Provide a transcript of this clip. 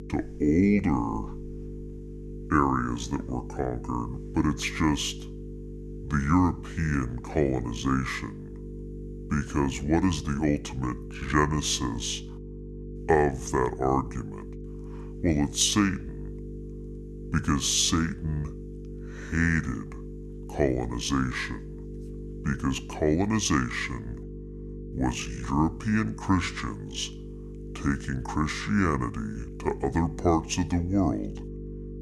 to older areas that were conquered, but it's just the European colonization. Because what is the ultimate genesis of that argument? Well, it's Satan, because Satan hated colonization, because colonization was European Christians taking Christianity to other parts of the world.